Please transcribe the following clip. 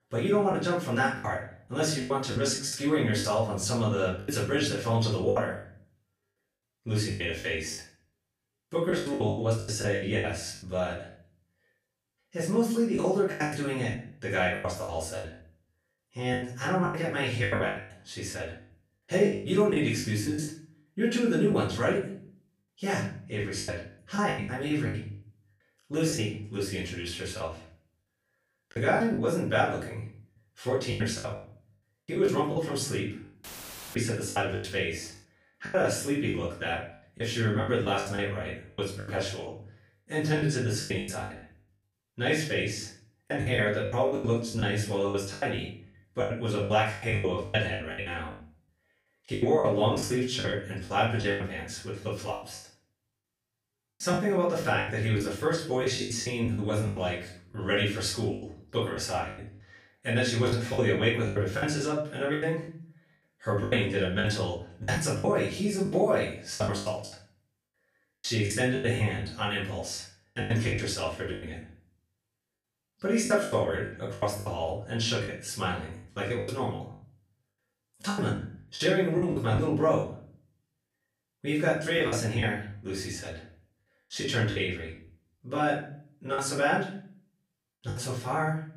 but you don't want to jump from that part unless you want to risk skewering yourself on some of the bits of bridge that fell into the water. Lucy made a face. Booker's rule was to say yes, but. It's mostly the older guys doing it, the guy across the hall said. And I don't want to get my hair wet, she said. Hey, you don't need excuses. You're two of the new ones, right? Yeah, Avery said. Hi, I'm Avery. Lucy, Lucy introduced herself. The guy wasn't bad-looking, 14 or so. He was rumpled from sleep, crease at the side of his face, had a sleepy look that, if she remembered last night right, was perpetual and tended to the skinny side. Nice face and hair that probably looked nice while it was tidy, but was a black halo of bedhead right now. He wore a long-sleeved shirt and plaid pajama pants with flip-flops something about the fact that he was the first boy she'd seen who wasn't like ready for school booker aside and that she wasn't fully awake with her defenses up and everything her brain did a mental that's a boy he's a boy somersault she extended a hand on impulse and then kicked herself for doing it but he stepped forward across the hall and shook it smiling like it was normal timon sharing a room with my little bro we've got three of us in here lucy said she turned to Avery. "But not so bad? Not so far?"